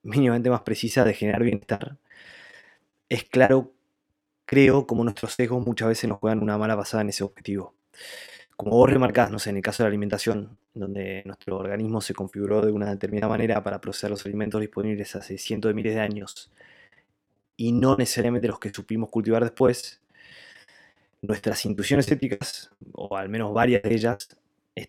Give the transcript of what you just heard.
mínimamente más precisa de generar bienestar, es claro, creo, como nuestros sesgos muchas veces nos juegan una mala pasada en ese objetivo. Como vos remarcás, no sé, en el caso de la alimentación, donde nuestro organismo se configuró de una determinada manera para procesar los alimentos disponibles hace cientos de miles de años y no necesariamente los que supimos cultivar después, nuestras intuiciones éticas, o al menos varias de ellas,